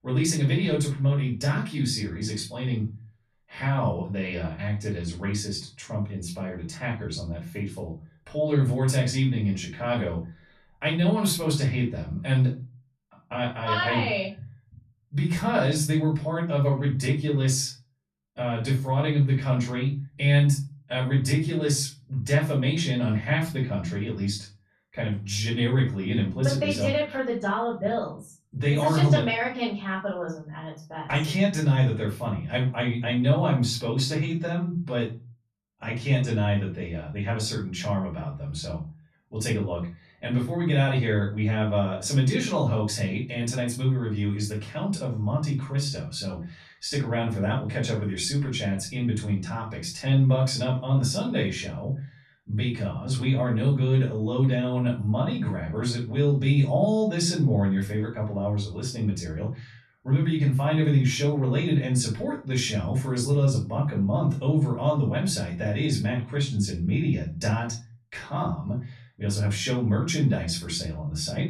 releasing a video to promote a docu-series explaining how they uh, acted as racist Trump-inspired attackers on that fateful polar vortex evening in Chicago. I know I'm supposed to hate them, and I... I because they were part of a ridiculous uh, defrauding of the country and a ridiculous defamation on half the country, at least, kind of generically and implicitly. But they so. did it for the dollar bills. They this are is just heli- American capitalism at its best. I can't deny that they're funny. I, I I know I'm supposed to hate them, but I can't deny that they uh, they have a certain charm about them. So we'll take a look and before we get out of here we have uh, some additional hoax hate and tonight's movie review is the count of monte cristo so stick around for that we'll catch up with your super chats in between topics 10 bucks and up on the sunday show because we are no good low-down money grabbers it will be all this and more in your favorite couple hours of listening material remember you can find everything show related and support the show for as little as a buck a month over on the website that is mattchristensenmedia.com we also have show merchandise for sale on the site.